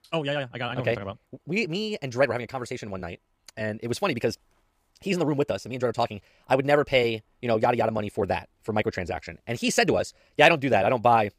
Oh yeah, yeah, yeah. I got it. I know okay. what you're talking about. We me and Dredd were having a conversation one night, and it was funny because he's in the room with us and me and Dredd are talking. I would never pay, you know, yada yada money for that, for microtransaction. And he said to us, Yeah, I don't do that. I don't buy